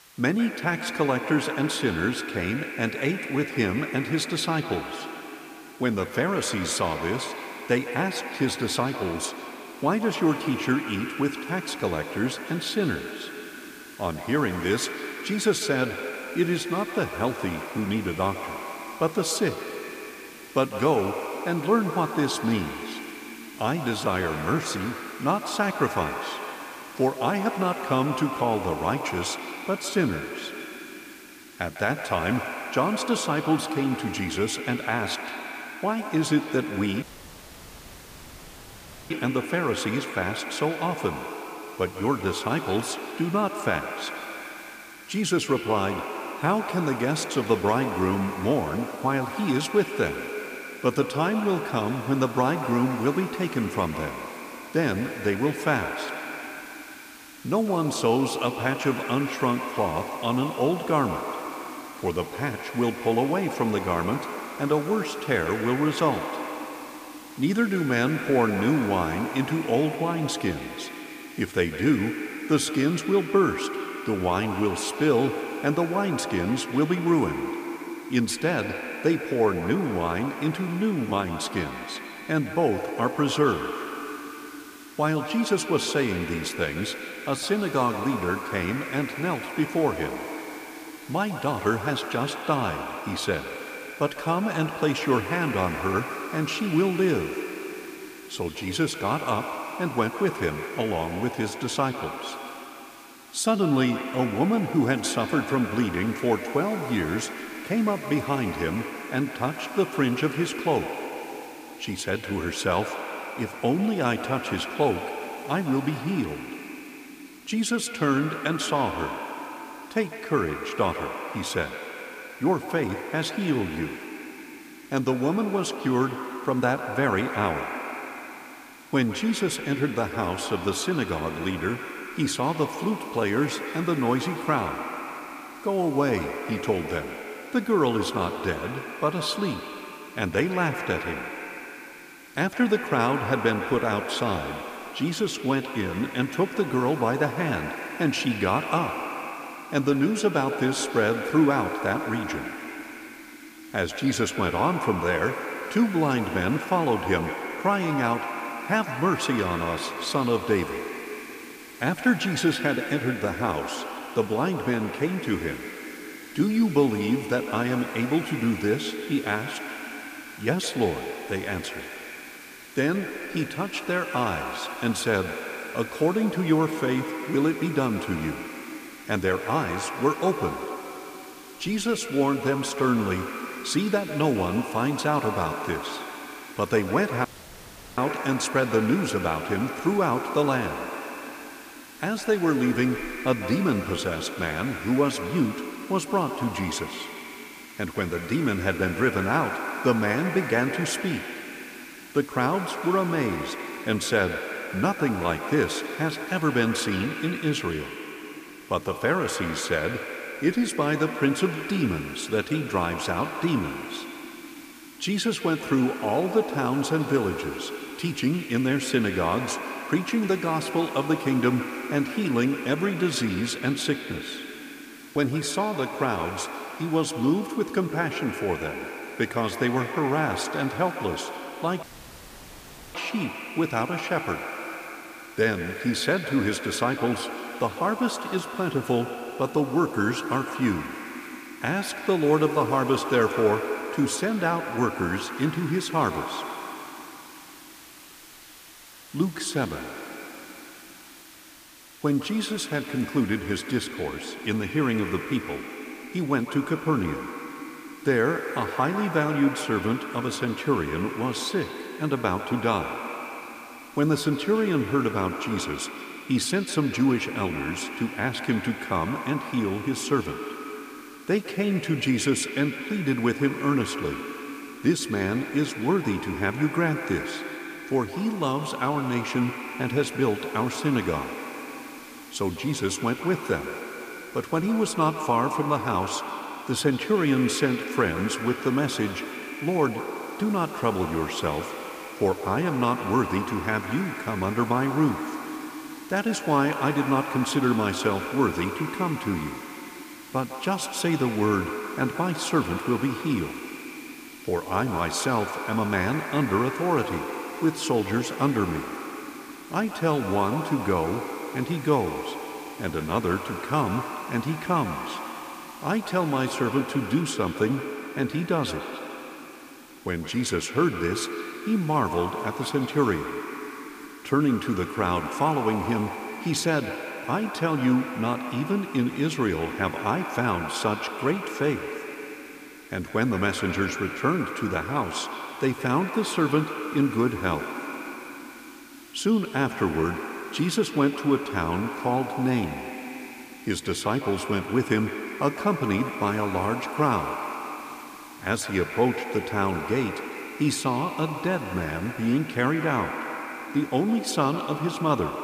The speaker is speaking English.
many tax collectors and sinners came and ate with him and his disciples. When the Pharisees saw this, they asked his disciples, Why does your teacher eat with tax collectors and sinners? On hearing this, Jesus said, It is not the healthy who need a doctor, but the sick. But go and learn what this means. I desire mercy, not sacrifice. For I have not come to call the righteous, but sinners. At that time, John's disciples came to Jesus and asked, Why is it that we and the Pharisees fast so often, but your disciples do not fast? Jesus replied, How can the guests of the bridegroom mourn while he is with them? But the time will come when the bridegroom will be taken from them. Then they will fast. No one sews a patch of unshrunk cloth on an old garment, for the patch will pull away from the garment, and a worse tear will result. Neither do men pour new wine into old wineskins. If they do, the skins will burst. The wine will spill, and the wineskins will be ruined. Instead, they pour new wine into new wineskins, and both are preserved. While Jesus was saying these things, a synagogue leader came and knelt before him. My daughter has just died, he said, but come and place your hand on her, and she will live. So Jesus got up and went with him, along with his disciples. Suddenly a woman who had suffered from bleeding for twelve years came up behind him and touched the fringe of his cloak. She said to herself, If only I touch his cloak, I will be healed. Jesus turned and saw her. Take courage, daughter, he said. Your faith has healed you. And the woman was cured from that very hour. When Jesus entered the house of the synagogue leader, he saw the flute players and the noisy crowd. Go away, he told them. The girl is not dead, but asleep. And they laughed at him. After the crowd had been put outside, Jesus went in and took the girl by the hand, and she got up. And the news about this spread throughout that region. As Jesus went on from there, two blind men followed him, crying out, Have mercy on us, son of David. After Jesus had entered the house, the blind men came to him. Do you believe that I am able to do this? he asked. Yes, Lord, they answered. Then he touched their eyes and said, According to your faith will it be done to you. And their eyes were opened. Jesus warned them sternly, See that no one finds out about this. But they went out and spread the news about him throughout the land. As they were leaving, a demon possessed man who was mute was brought to Jesus. And when the demon had been driven out, the man began to speak. The crowds were amazed and said, Nothing like this has ever been seen in Israel. But the Pharisees said, It is by the prince of demons that he drives out demons. Jesus went through all the towns and villages, teaching in their synagogues. Preaching the gospel of the kingdom, and healing every disease and sickness. When he saw the crowds, he was moved with compassion for them, because they were harassed and helpless, like sheep without a shepherd. Then he said to his disciples, The harvest is plentiful, but the workers are few. Ask the Lord of the harvest, therefore, to send out workers into his harvest. Luke 7 when Jesus had concluded his discourse, in the hearing of the people, he went to Capernaum. There a highly valued servant of a centurion was sick and about to die. When the centurion heard about Jesus, he sent some Jewish elders to ask him to come and heal his servant. They came to Jesus and pleaded with him earnestly: "This man is worthy to have you grant this, for he loves our nation and has built our synagogue." So Jesus went with them. But when he was not far from the house, the centurion sent friends with the message, Lord, do not trouble yourself, for I am not worthy to have you come under my roof. That is why I did not consider myself worthy to come to you. But just say the word, and my servant will be healed. For I myself am a man under authority, with soldiers under me. I tell one to go, and he goes, and another to come, and he comes. I tell my servant to do something, and he does it. When Jesus heard this, he marveled at the centurion. Turning to the crowd following him, he said, I tell you, not even in Israel have I found such great faith. And when the messengers returned to the house, they found the servant in good health. Soon afterward, Jesus went to a town called Nain. His disciples went with him, accompanied by a large crowd. As he approached the town gate, he saw a dead man being carried out, the only son of his mother,